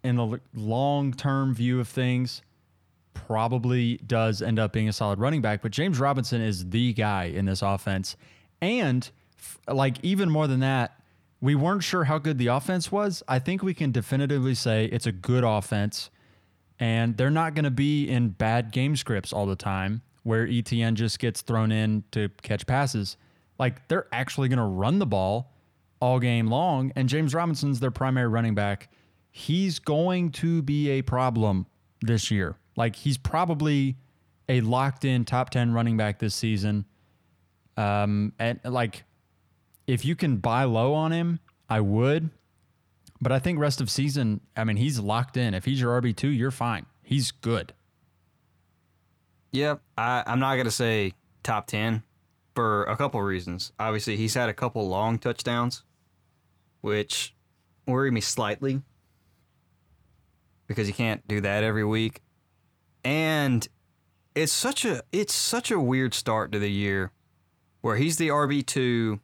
in the long term view of things probably does end up being a solid running back, but James Robinson is the guy in this offense. And f- like, even more than that, we weren't sure how good the offense was. I think we can definitively say it's a good offense, and they're not going to be in bad game scripts all the time where ETN just gets thrown in to catch passes like they're actually going to run the ball all game long and james robinson's their primary running back he's going to be a problem this year like he's probably a locked in top 10 running back this season um, and like if you can buy low on him i would but i think rest of season i mean he's locked in if he's your rb2 you're fine he's good yep yeah, i'm not going to say top 10 for a couple of reasons obviously he's had a couple of long touchdowns which worry me slightly because he can't do that every week and it's such a it's such a weird start to the year where he's the rb2